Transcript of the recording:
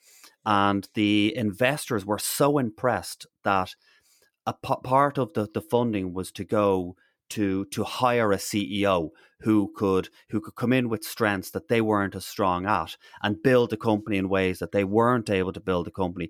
and the investors were so impressed that a part of the, the funding was to go to to hire a ceo who could who could come in with strengths that they weren't as strong at and build the company in ways that they weren't able to build the company